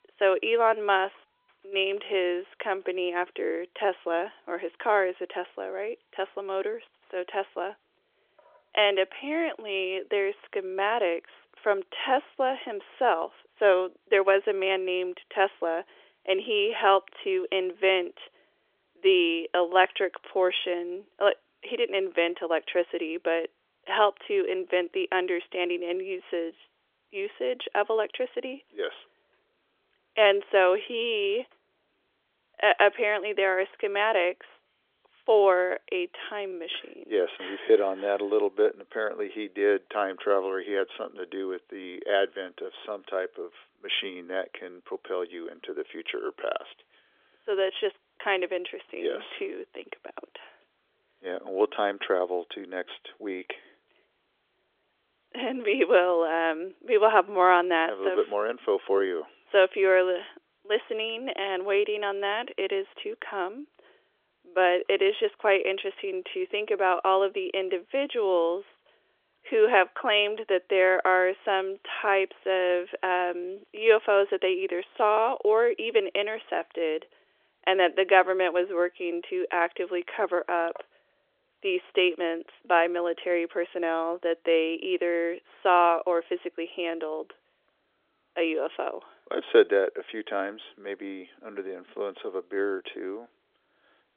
so Elon Musk named his company after Tesla or his car is a Tesla, right? Tesla Motors. So Tesla. And apparently there's schematics from Tesla himself. So there was a man named Tesla and he helped to invent the electric portion he didn't invent electricity but helped to invent the understanding and usage usage of electricity. Yes. And so he uh, apparently there are schematics for a time machine. Yes, and we've hit on that a little bit. And apparently he did time travel or he had something to do with the advent of some type of machine that can propel you into the future or past. So that's just kind of interesting yes. to think about. Yeah, and we'll time travel to next week. And we will um, we will have more on that have a so little bit f- more info for you. So if you are l- listening and waiting on that, it is to come. but it is just quite interesting to think about all of the individuals who have claimed that there are some types of um, UFOs that they either saw or even intercepted and that the government was working to actively cover up. These statements by military personnel that they either saw or physically handled a UFO. Well, I've said that a few times, maybe under the influence of a beer or two.